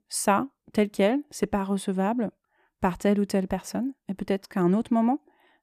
ça, tel quel, ce n'est pas recevable par telle ou telle personne. Et peut-être qu'à un autre moment,